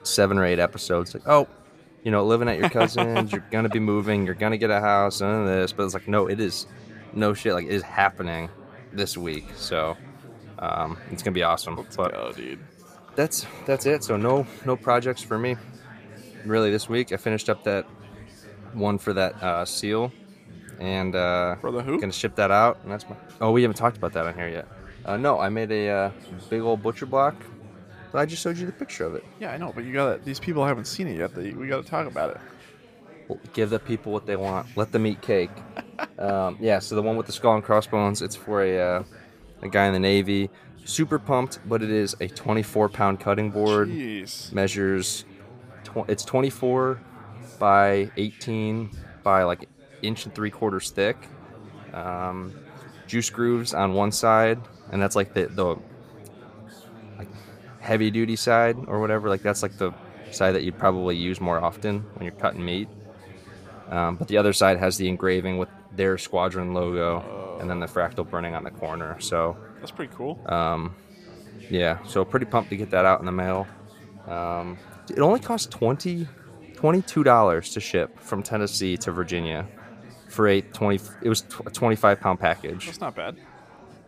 seven or eight episodes. Like, oh, you know, living at your cousin's. you're gonna be moving. You're gonna get a house and this. But it's like, no, it is no shit. Like, it is happening this week. So, um, it's gonna be awesome. oh dude, that's that's it. So no no projects for me, really this week. I finished up that. One for that uh, seal and uh, for the hoop, gonna ship that out. And that's my oh, we haven't talked about that on here yet. Uh, no, I made a uh, big old butcher block, I just showed you the picture of it. Yeah, I know, but you got it. these people haven't seen it yet. They... We gotta talk about it. Well, give the people what they want, let them eat cake. Um, yeah, so the one with the skull and crossbones, it's for a, uh, a guy in the Navy, super pumped, but it is a 24 pound cutting board, Jeez. measures tw- it's 24 by 18 by like inch and three quarters thick um, juice grooves on one side and that's like the the like heavy duty side or whatever like that's like the side that you'd probably use more often when you're cutting meat um, but the other side has the engraving with their squadron logo uh, and then the fractal burning on the corner so that's pretty cool um yeah so pretty pumped to get that out in the mail um it only costs 20 Twenty two dollars to ship from Tennessee to Virginia, for a twenty. It was a twenty five pound package. That's not bad.